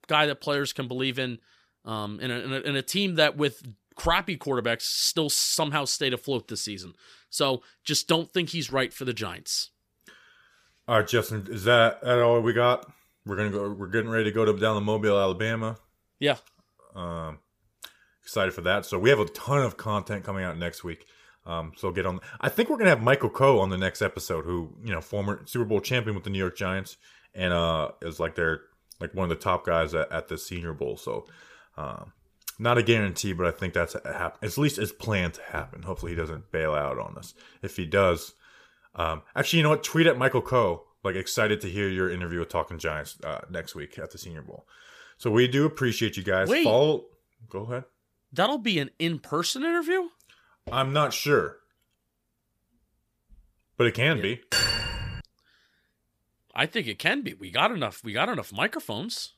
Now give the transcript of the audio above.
guy that players can believe in, um, in a, in a, in a team that with crappy quarterbacks still somehow stayed afloat this season. So just don't think he's right for the Giants. All right, Justin, is that at all we got? We're gonna go. We're getting ready to go to, down to Mobile, Alabama yeah uh, excited for that so we have a ton of content coming out next week um, so get on the, i think we're going to have michael co on the next episode who you know former super bowl champion with the new york giants and uh, is like they're like one of the top guys at, at the senior bowl so uh, not a guarantee but i think that's a hap- at least it's planned to happen hopefully he doesn't bail out on us if he does um, actually you know what? tweet at michael co like excited to hear your interview with talking giants uh, next week at the senior bowl so we do appreciate you guys. Wait, Follow, go ahead. That'll be an in-person interview. I'm not sure, but it can yeah. be. I think it can be. We got enough. We got enough microphones. I